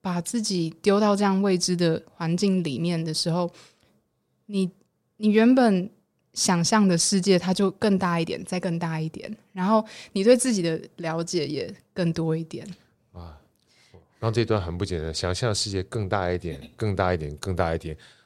把自己丢到这样未知的环境里面的时候，你你原本想象的世界它就更大一点，再更大一点，然后你对自己的了解也更多一点哇让后这段很不简单，想让世界更大一点，更大一点，更大一点